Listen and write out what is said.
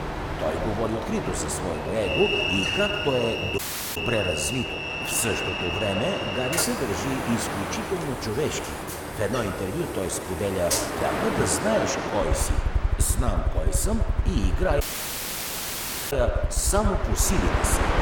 Той говори открито за своето его и как то е добре развито. В същото време Гари се държи изключително човешки. В едно интервю той споделя Трябва да знаеш кой си, знам кой съм и играя само по силите си.